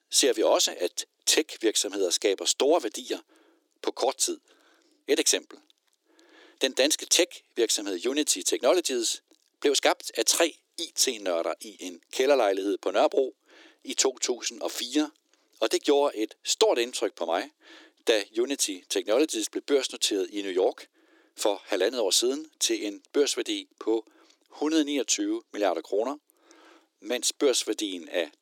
ser vi også, at tech-virksomheder skaber store værdier på kort tid. Et eksempel. Den danske tech-virksomhed Unity Technologies blev skabt af tre IT-nørder i en kælderlejlighed på Nørrebro i 2004, og det gjorde et stort indtryk på mig, da Unity Technologies blev børsnoteret i New York for halvandet år siden til en børsværdi på 129 milliarder kroner mens børsværdien af